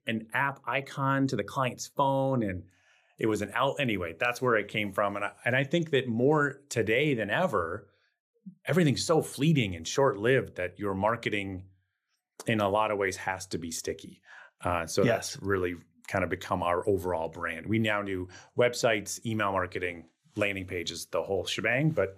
an app icon to the client's phone and it was an out. anyway, that's where it came from. and i, and I think that more today than ever, everything's so fleeting and short-lived that your marketing, in a lot of ways, has to be sticky, uh, so yes. that's really kind of become our overall brand. We now do websites, email marketing, landing pages, the whole shebang. But